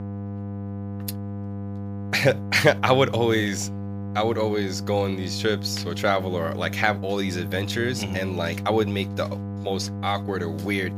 Um I would always, I would always go on these trips or travel or like have all these adventures, mm-hmm. and like I would make the most awkward or weird.